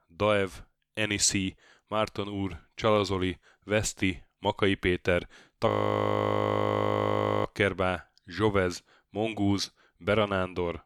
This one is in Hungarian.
Daev, Eniszi, Márton Úr, Csalazoli, Veszti, Makai Péter, Takkerbá, Zsovez, Mongúz, Beranándor,